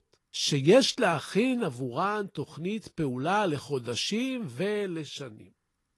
שיש להכין עבורן תוכנית פעולה לחודשים ולשנים.